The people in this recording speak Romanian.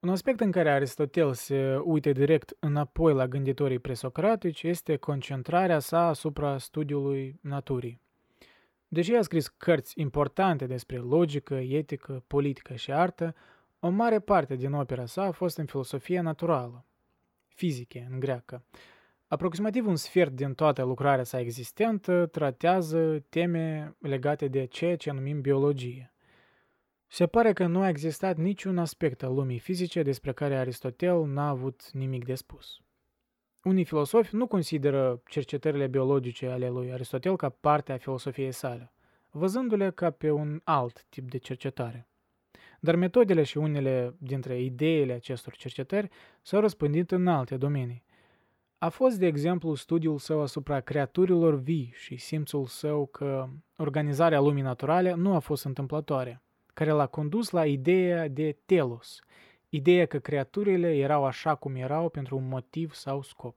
Un aspect în care Aristotel se uită direct înapoi la gânditorii presocratici este concentrarea sa asupra studiului naturii. Deși a scris cărți importante despre logică, etică, politică și artă, o mare parte din opera sa a fost în filosofie naturală, fizică, în greacă. Aproximativ un sfert din toată lucrarea sa existentă tratează teme legate de ceea ce numim biologie. Se pare că nu a existat niciun aspect al lumii fizice despre care Aristotel n-a avut nimic de spus. Unii filosofi nu consideră cercetările biologice ale lui Aristotel ca parte a filosofiei sale, văzându-le ca pe un alt tip de cercetare. Dar metodele și unele dintre ideile acestor cercetări s-au răspândit în alte domenii. A fost, de exemplu, studiul său asupra creaturilor vii și simțul său că organizarea lumii naturale nu a fost întâmplătoare, care l-a condus la ideea de telos, Ideea că creaturile erau așa cum erau pentru un motiv sau